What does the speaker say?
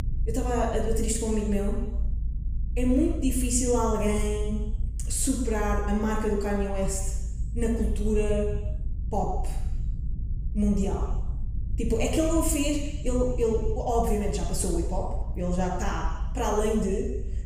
eu estava a debater isto com um amigo meu, é muito difícil alguém superar a marca do Kanye West na cultura pop mundial. Tipo, é que ele não fez, ele, ele obviamente já passou o hip hop, ele já está para além de,